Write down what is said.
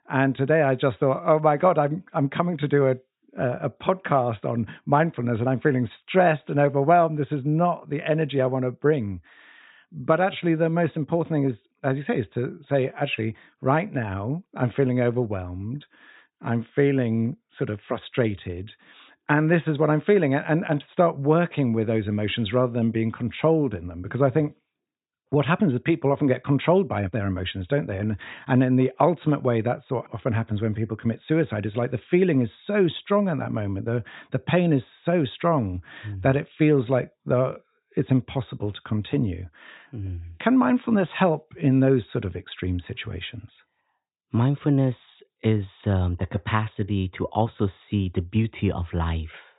and today I just thought, oh my god, I'm I'm coming to do a a podcast on mindfulness and i'm feeling stressed and overwhelmed this is not the energy i want to bring but actually the most important thing is as you say is to say actually right now i'm feeling overwhelmed i'm feeling sort of frustrated and this is what i'm feeling and and to start working with those emotions rather than being controlled in them because i think what happens is people often get controlled by their emotions, don't they? And, and in the ultimate way, that's what often happens when people commit suicide is like the feeling is so strong at that moment, the, the pain is so strong mm-hmm. that it feels like the, it's impossible to continue. Mm-hmm. Can mindfulness help in those sort of extreme situations? Mindfulness is um, the capacity to also see the beauty of life.